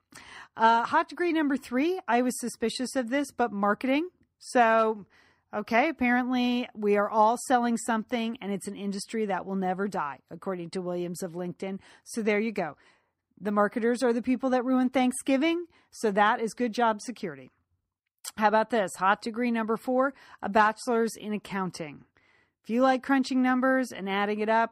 Uh, hot degree number three. I was suspicious of this, but marketing. So, okay, apparently we are all selling something and it's an industry that will never die, according to Williams of LinkedIn. So, there you go. The marketers are the people that ruin Thanksgiving. So, that is good job security. How about this? Hot degree number four, a bachelor's in accounting. If you like crunching numbers and adding it up,